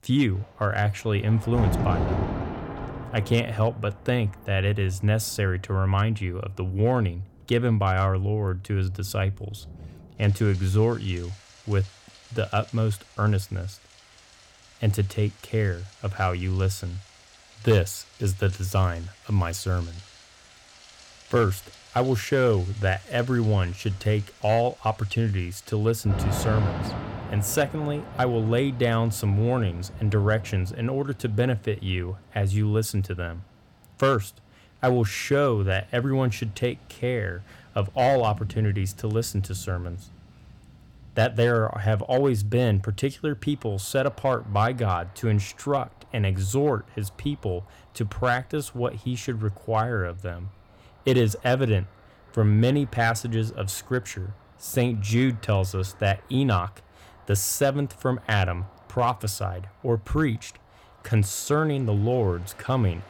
few are actually influenced by them. I can't help but think that it is necessary to remind you of the warning given by our Lord to his disciples and to exhort you with the utmost earnestness and to take care of how you listen. This is the design of my sermon. First, I will show that everyone should take all opportunities to listen to sermons. And secondly, I will lay down some warnings and directions in order to benefit you as you listen to them. First, I will show that everyone should take care of all opportunities to listen to sermons, that there have always been particular people set apart by God to instruct and exhort His people to practice what He should require of them. It is evident from many passages of Scripture. St. Jude tells us that Enoch. The seventh from Adam prophesied or preached concerning the Lord's coming